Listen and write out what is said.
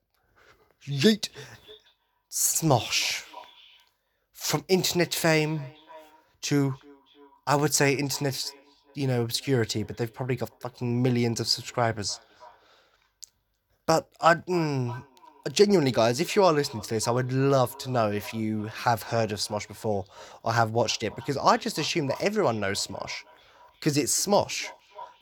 Yeet. Smosh. From internet fame to, I would say, internet, you know, obscurity, but they've probably got fucking millions of subscribers. But I mm, genuinely, guys, if you are listening to this, I would love to know if you have heard of Smosh before or have watched it, because I just assume that everyone knows Smosh, because it's Smosh.